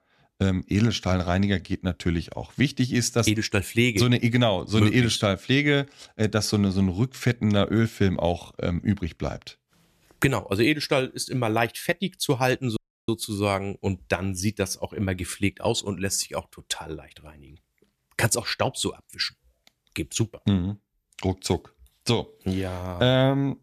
Edelstahlreiniger geht natürlich auch. Wichtig ist, dass Edelstahlpflege. so eine, äh, genau, so eine Edelstahlpflege, äh, dass so, eine, so ein rückfettender Ölfilm auch ähm, übrig bleibt. Genau, also Edelstahl ist immer leicht fettig zu halten sozusagen und dann sieht das auch immer gepflegt aus und lässt sich auch total leicht reinigen. Kannst auch Staub so abwischen, Gibt super, mhm. ruckzuck. So, ja, ähm,